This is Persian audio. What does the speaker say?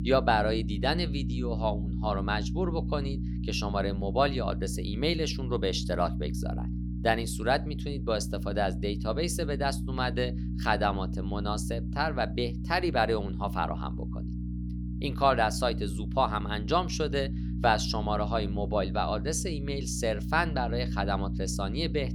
برای دیدن ویدیو ها اونها رو مجبور بکنید که شماره موبایل یا آدرس ایمیلشون رو به اشتراک بگذارند در این صورت میتونید با استفاده از دیتابیس به دست اومده خدمات مناسبتر و بهتری برای اونها فراهم بکنید این کار در سایت زوپا هم انجام شده و از شماره های موبایل و آدرس ایمیل صرفا برای خدمات رسانی